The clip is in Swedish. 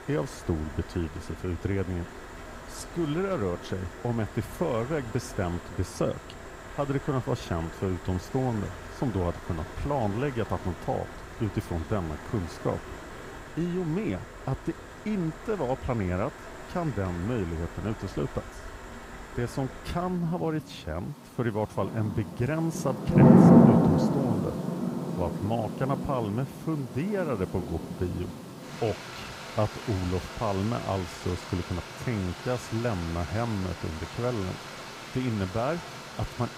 är av stor betydelse för utredningen. Skulle det ha rört sig om ett i förväg bestämt besök hade det kunnat vara känt för utomstående som då hade kunnat planlägga ett attentat utifrån denna kunskap. I och med att det inte var planerat kan den möjligheten uteslutas. Det som kan ha varit känt för i vart fall en begränsad krets av utomstående var att makarna Palme funderade på att gå på bio och att Olof Palme alltså skulle kunna tänkas lämna hemmet under kvällen. Det innebär att man